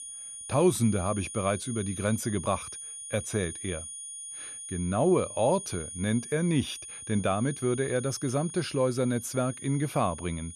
Tausende habe ich bereits über die Grenze gebracht, erzählt er. Genaue Orte nennt er nicht, denn damit würde er das gesamte Schleusernetzwerk in Gefahr bringen.